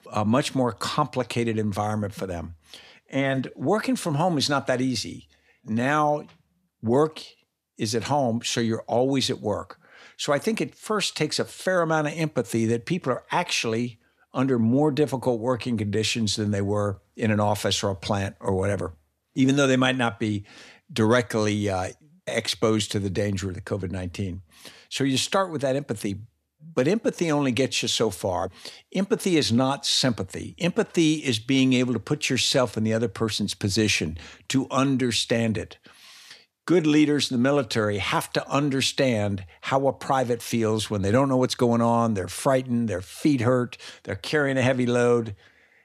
a much more complicated environment for them. And working from home is not that easy. Now, work is at home, so you're always at work. So, I think it first takes a fair amount of empathy that people are actually under more difficult working conditions than they were in an office or a plant or whatever, even though they might not be directly uh, exposed to the danger of the COVID 19. So, you start with that empathy. But empathy only gets you so far. Empathy is not sympathy. Empathy is being able to put yourself in the other person's position to understand it. Good leaders in the military have to understand how a private feels when they don't know what's going on. They're frightened, their feet hurt, they're carrying a heavy load.